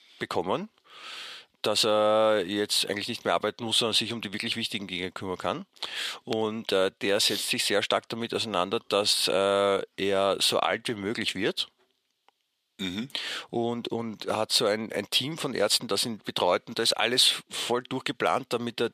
bekommen dass er jetzt eigentlich nicht mehr arbeiten muss sondern sich um die wirklich wichtigen Dinge kümmern kann und äh, der setzt sich sehr stark damit auseinander dass äh, er so alt wie möglich wird Mhm. Und er hat so ein, ein Team von Ärzten, das ihn betreut und da ist alles voll durchgeplant, damit er